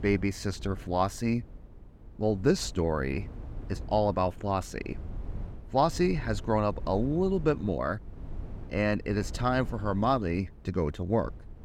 baby sister flossie well this story is all about flossie flossie has grown up a little bit more and it is time for her mommy to go to work.